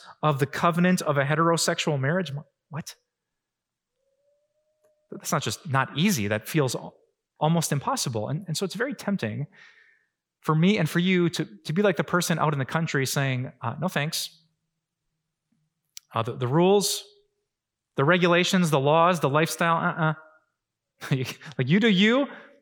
of the covenant of a heterosexual marriage? What? That's not just not easy. That feels almost impossible. And, and so it's very tempting for me and for you to to be like the person out in the country saying, uh, no thanks. Uh, the, the rules, the regulations, the laws, the lifestyle, uh uh-uh. uh. like, you do you,